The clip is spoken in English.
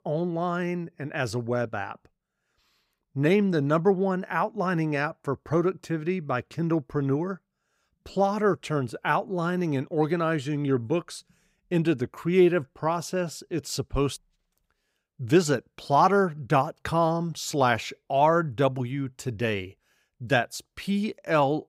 online and as a web app name the number one outlining app for productivity by kindlepreneur plotter turns outlining and organizing your books into the creative process it's supposed to visit plotter.com slash r w today that's